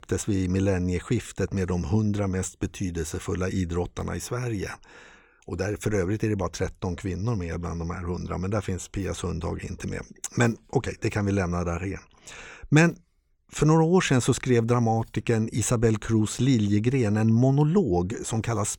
vid millennieskiftet med de hundra mest betydelsefulla idrottarna i Sverige. Och där, för övrigt är det bara 13 kvinnor med bland de här hundra men där finns Pia Sundhage inte med. Men okej, okay, det kan vi lämna där igen. Men för några år sedan så skrev dramatikern Isabel Cruz Liljegren en monolog som kallas